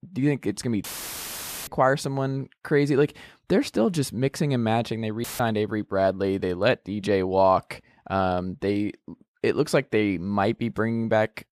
do you think it's going to be acquire someone crazy like they're still just mixing and matching they re-signed Avery Bradley they let DJ Walk um they it looks like they might be bringing back